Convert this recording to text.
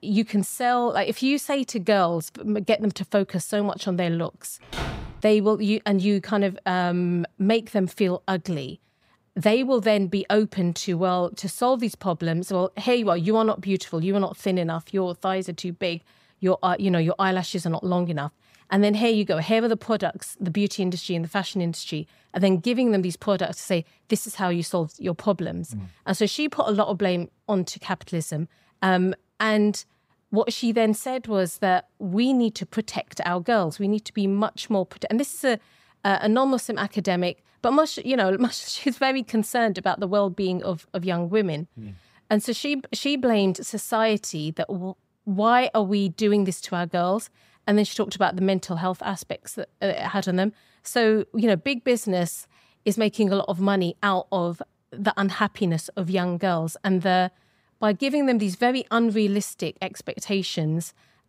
you can sell like if you say to girls get them to focus so much on their looks they will you, and you kind of um, make them feel ugly they will then be open to well to solve these problems well here you are you are not beautiful you are not thin enough your thighs are too big your you know your eyelashes are not long enough. And then here you go. Here are the products, the beauty industry and the fashion industry, and then giving them these products to say this is how you solve your problems. Mm. And so she put a lot of blame onto capitalism. Um, and what she then said was that we need to protect our girls. We need to be much more. Prote- and this is a a non-Muslim academic, but much, you know, much, she's very concerned about the well-being of of young women. Mm. And so she she blamed society. That well, why are we doing this to our girls? and then she talked about the mental health aspects that it had on them. so, you know, big business is making a lot of money out of the unhappiness of young girls and the, by giving them these very unrealistic expectations